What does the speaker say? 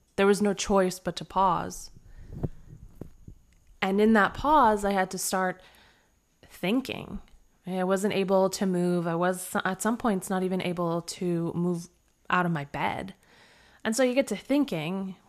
There was no choice but to pause. And in that pause, I had to start thinking. I wasn't able to move. I was at some points not even able to move out of my bed. And so you get to thinking,